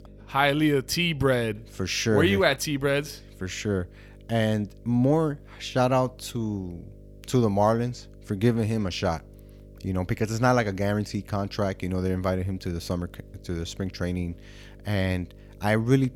Hialeah T-bread. For sure. Where man. you at T-breads? For sure. And more shout out to to the Marlins for giving him a shot. You know, because it's not like a guaranteed contract. You know, they invited him to the summer to the spring training and I really